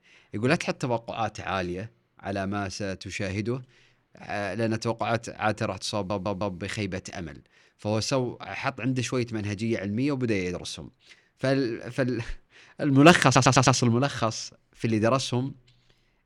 يقول لا تحط توقعات عالية على ما ستشاهده لأن توقعات عادة راح تصاب بخيبة أمل فهو سو حط عنده شوية منهجية علمية وبدأ يدرسهم فالملخص فال فال الملخص في اللي درسهم